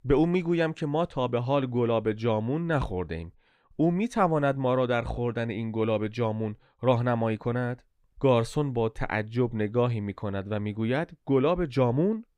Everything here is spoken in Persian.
به او میگویم که ما تا به حال گلاب جامون نخورده ایم. او می تواند ما را در خوردن این گلاب جامون راهنمایی کند؟ گارسون با تعجب نگاهی می کند و میگوید گلاب جامون؟